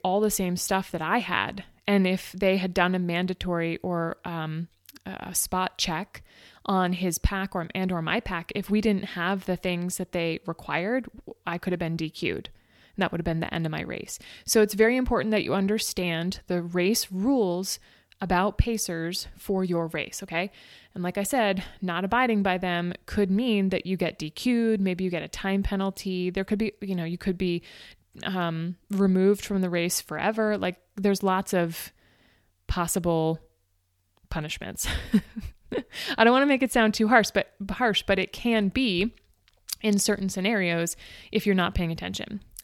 all the same stuff that I had. And if they had done a mandatory or um, a spot check on his pack or and or my pack. If we didn't have the things that they required, I could have been DQ'd. And that would have been the end of my race. So it's very important that you understand the race rules about pacers for your race. Okay, and like I said, not abiding by them could mean that you get DQ'd. Maybe you get a time penalty. There could be you know you could be um, removed from the race forever. Like there's lots of possible punishments. I don't want to make it sound too harsh, but harsh, but it can be in certain scenarios if you're not paying attention.